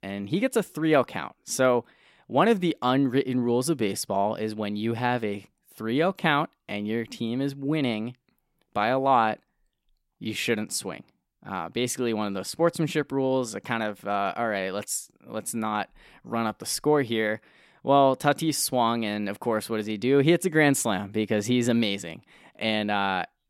and he gets a 3-0 count. so one of the unwritten rules of baseball is when you have a 3-0 count and your team is winning by a lot, you shouldn't swing. Uh, basically, one of those sportsmanship rules. a kind of uh, all right. Let's let's not run up the score here. Well, Tatis swung, and of course, what does he do? He hits a grand slam because he's amazing. And uh,